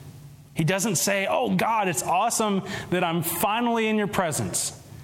He doesn't say, Oh, God, it's awesome that I'm finally in your presence.